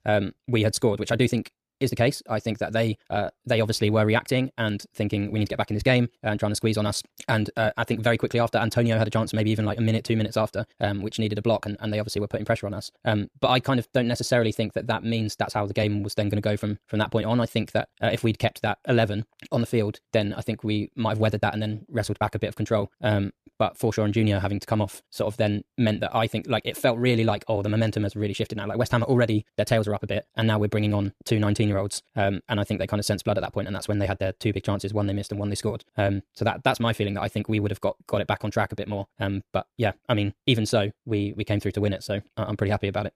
we had scored which i do think is the case i think that they uh, they obviously were reacting and thinking we need to get back in this game and trying to squeeze on us and uh, i think very quickly after antonio had a chance maybe even like a minute two minutes after um, which needed a block and, and they obviously were putting pressure on us um, but i kind of don't necessarily think that that means that's how the game was then going to go from, from that point on i think that uh, if we'd kept that 11 on the field, then I think we might have weathered that and then wrestled back a bit of control. Um, but for sure, and junior having to come off sort of then meant that I think like it felt really like, oh, the momentum has really shifted now. Like West Ham are already, their tails are up a bit. And now we're bringing on two 19 year olds. Um and I think they kind of sensed blood at that point, and that's when they had their two big chances. One they missed, and one they scored. Um, so that that's my feeling that I think we would have got got it back on track a bit more. Um, but yeah, I mean, even so, we we came through to win it, so I, I'm pretty happy about it.